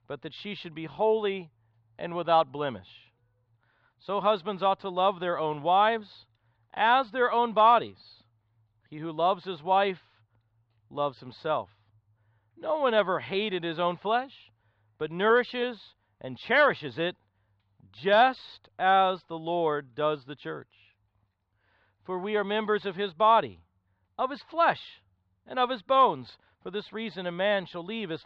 but that she should be holy and without blemish. So husbands ought to love their own wives as their own bodies. He who loves his wife loves himself. No one ever hated his own flesh, but nourishes and cherishes it just as the Lord does the church. For we are members of his body, of his flesh, and of his bones. For this reason, a man shall leave his